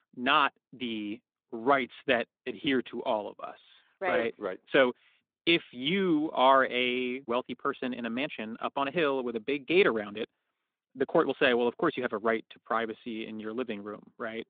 not the rights that adhere to all of us right. right right so if you are a wealthy person in a mansion up on a hill with a big gate around it the court will say well of course you have a right to privacy in your living room right